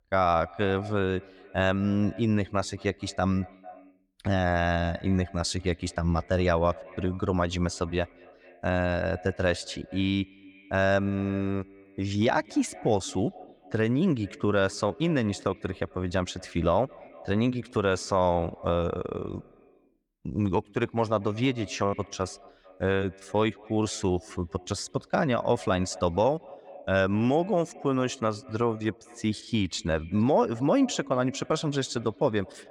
w um, innych naszych jakichś tam e, innych naszych jakiś tam materiałach, w których gromadzimy sobie e, te treści. I e, m, w jaki sposób treningi, które są inne niż te, o których ja powiedziałem przed chwilą, treningi, które są e, o których można dowiedzieć się podczas Twoich kursów, podczas spotkania offline z Tobą, mogą wpłynąć na zdrowie psychiczne. W moim przekonaniu, przepraszam, że jeszcze dopowiem,